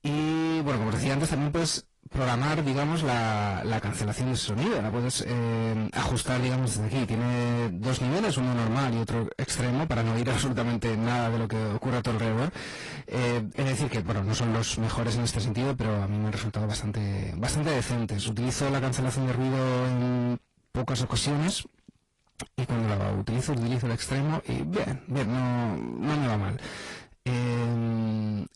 Y bueno, como os decía antes, también pues programar digamos, la, la cancelación de sonido, la puedes eh, ajustar digamos, desde aquí, tiene dos niveles, uno normal y otro extremo para no oír absolutamente nada de lo que ocurre a tu alrededor, eh, es decir que bueno, no son los mejores en este sentido, pero a mí me han resultado bastante, bastante decentes, utilizo la cancelación de ruido en pocas ocasiones y cuando la hago, utilizo utilizo el extremo y bien, bien, no, no me va mal. Eh,